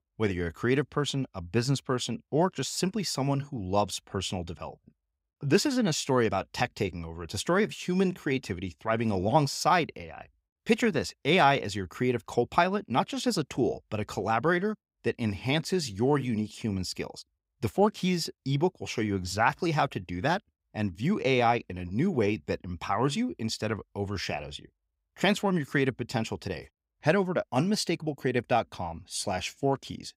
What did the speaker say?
whether you're a creative person, a business person, or just simply someone who loves personal development. This isn't a story about tech taking over. It's a story of human creativity thriving alongside AI. Picture this AI as your creative co pilot, not just as a tool, but a collaborator that enhances your unique human skills. The Four Keys eBook will show you exactly how to do that and view AI in a new way that empowers you instead of overshadows you. Transform your creative potential today. Head over to unmistakablecreative.com slash four keys.